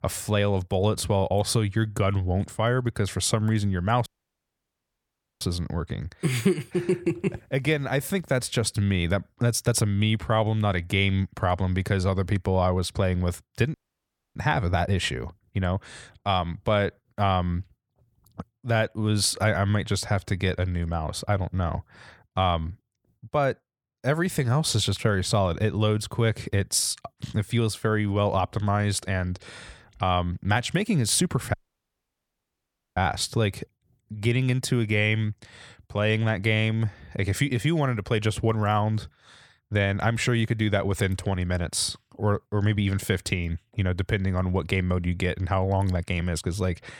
a flail of bullets while also your gun won't fire because for some reason your mouse isn't working. Again, I think that's just me. That that's that's a me problem, not a game problem, because other people I was playing with didn't have that issue, you know. Um but um that was I, I might just have to get a new mouse. I don't know. Um, but everything else is just very solid. It loads quick. it's it feels very well optimized and um, matchmaking is super fast. like getting into a game, playing that game, like if you if you wanted to play just one round, then I'm sure you could do that within 20 minutes or or maybe even 15, you know, depending on what game mode you get and how long that game is because like